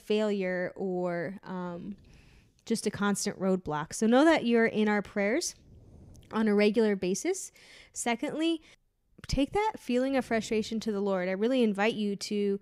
failure or um, just a constant roadblock. So, know that you're in our prayers on a regular basis. Secondly, take that feeling of frustration to the Lord. I really invite you to